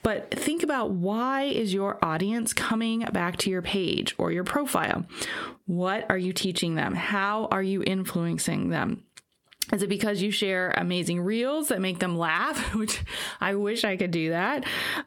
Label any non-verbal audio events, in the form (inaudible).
but think about why is your audience coming back to your page or your profile what are you teaching them how are you influencing them is it because you share amazing reels that make them laugh (laughs) which i wish i could do that